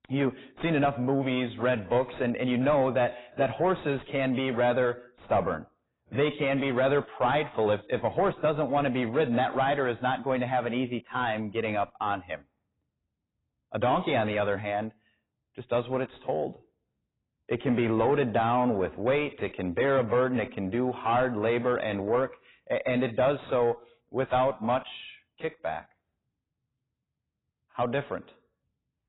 You've seen enough movies, read books, and, and you know that, that horses can be rather stubborn. They can be rather prideful. If, if a horse doesn't want to be ridden, that rider is not going to have an easy time getting up on him. A donkey, on the other hand, just does what it's told. It can be loaded down with weight, it can bear a burden, it can do hard labor and work, and it does so without much kickback. How different?